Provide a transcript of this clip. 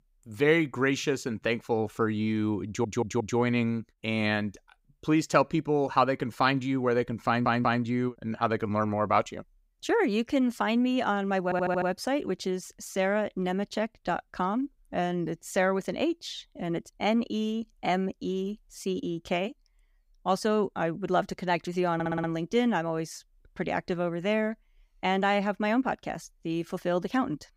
very gracious and thankful for you joining. And please tell people how they can find you, where they can find you, and how they can learn more about you. Sure. You can find me on my website, which is SarahNemachek.com. And it's Sarah with an H, and it's N E M E C E K. Also, I would love to connect with you on LinkedIn. I'm always pretty active over there, and I have my own podcast, The Fulfilled Accountant.